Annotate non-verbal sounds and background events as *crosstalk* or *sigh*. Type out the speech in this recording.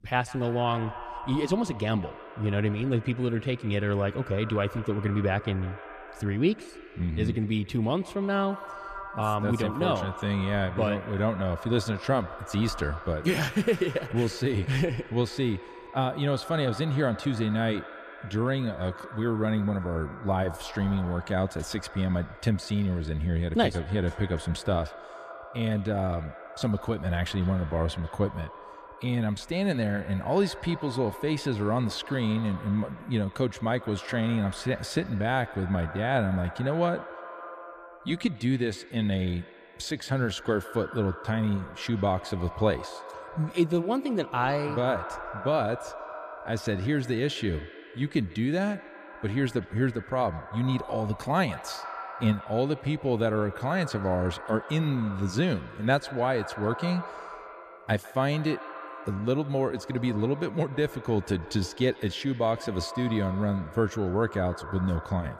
passing along it's almost a gamble you know what i mean like people that are taking it are like okay do i think that we're going to be back in 3 weeks mm-hmm. is it going to be 2 months from now that's, um, that's we don't unfortunate know. Thing, yeah, we, but, we don't know. If you listen to Trump, it's Easter, but yeah, *laughs* yeah. we'll see. We'll see. Uh, you know, it's funny. I was in here on Tuesday night during a, we were running one of our live streaming workouts at 6 p.m. I, Tim Senior was in here. He had to nice. pick up. He had to pick up some stuff and um, some equipment. Actually, he wanted to borrow some equipment. And I'm standing there, and all these people's little faces are on the screen, and, and you know, Coach Mike was training, and I'm sit- sitting back with my dad, and I'm like, you know what? You could do this in a 600 square foot little tiny shoebox of a place. The one thing that I But but I said here's the issue. You can do that, but here's the here's the problem. You need all the clients and all the people that are clients of ours are in the Zoom. And that's why it's working. I find it a little more. It's going to be a little bit more difficult to just get a shoebox of a studio and run virtual workouts with no